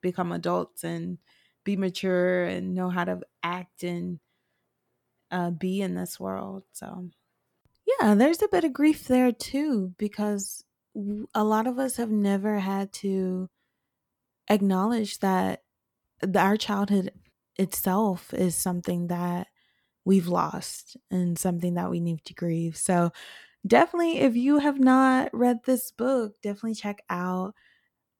become adults and be mature and know how to act and uh be in this world so yeah there's a bit of grief there too because a lot of us have never had to acknowledge that our childhood itself is something that we've lost and something that we need to grieve. So, definitely, if you have not read this book, definitely check out